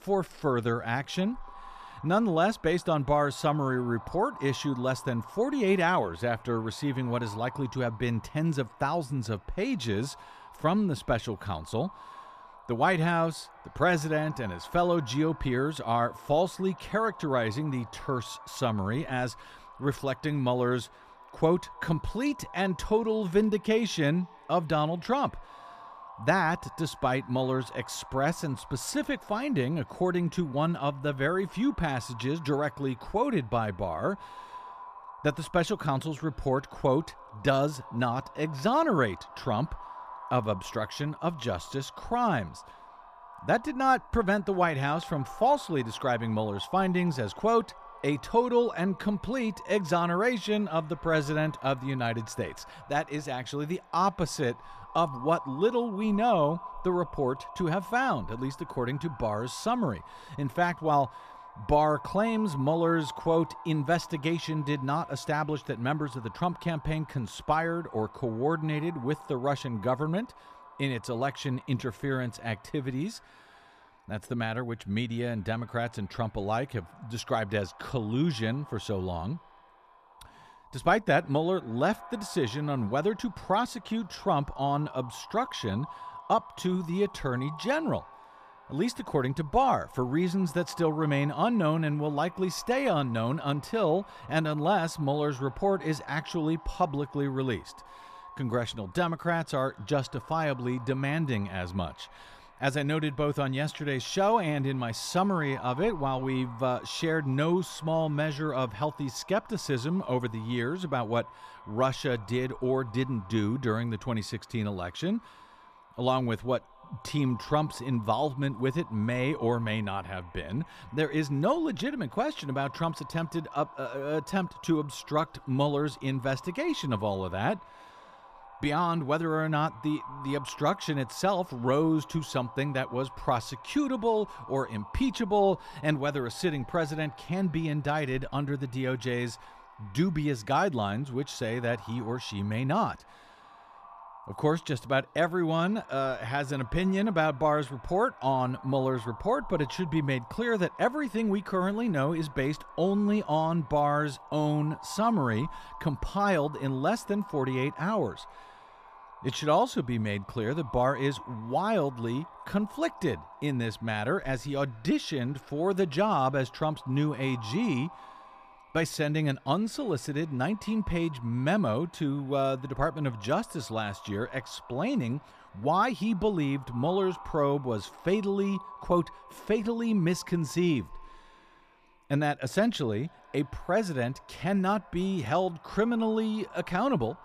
for further action Nonetheless, based on Barr's summary report issued less than 48 hours after receiving what is likely to have been tens of thousands of pages from the special counsel, the White House, the president, and his fellow GO peers are falsely characterizing the terse summary as reflecting Mueller's, quote, complete and total vindication of Donald Trump. That, despite Mueller's express and specific finding, according to one of the very few passages directly quoted by Barr, that the special counsel's report, quote, does not exonerate Trump of obstruction of justice crimes. That did not prevent the White House from falsely describing Mueller's findings as, quote, a total and complete exoneration of the President of the United States. That is actually the opposite of what little we know the report to have found, at least according to Barr's summary. In fact, while Barr claims Mueller's quote, investigation did not establish that members of the Trump campaign conspired or coordinated with the Russian government in its election interference activities. That's the matter which media and Democrats and Trump alike have described as collusion for so long. Despite that, Mueller left the decision on whether to prosecute Trump on obstruction up to the Attorney General, at least according to Barr, for reasons that still remain unknown and will likely stay unknown until and unless Mueller's report is actually publicly released. Congressional Democrats are justifiably demanding as much. As I noted both on yesterday's show and in my summary of it while we've uh, shared no small measure of healthy skepticism over the years about what Russia did or didn't do during the 2016 election along with what Team Trump's involvement with it may or may not have been there is no legitimate question about Trump's attempted up, uh, attempt to obstruct Mueller's investigation of all of that beyond whether or not the the obstruction itself rose to something that was prosecutable or impeachable and whether a sitting president can be indicted under the DOJ's dubious guidelines which say that he or she may not. Of course, just about everyone uh, has an opinion about Barr's report on Mueller's report, but it should be made clear that everything we currently know is based only on Barr's own summary compiled in less than 48 hours. It should also be made clear that Barr is wildly conflicted in this matter, as he auditioned for the job as Trump's new AG. By sending an unsolicited 19 page memo to uh, the Department of Justice last year explaining why he believed Mueller's probe was fatally, quote, fatally misconceived, and that essentially a president cannot be held criminally accountable